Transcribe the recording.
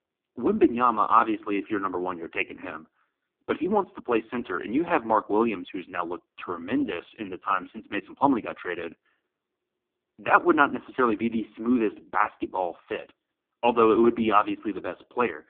Wimbanyama, obviously, if you're number one, you're taking him. But he wants to play center, and you have Mark Williams, who's now looked tremendous in the time since Mason Plumley got traded. That would not necessarily be the smoothest basketball fit, although it would be obviously the best player.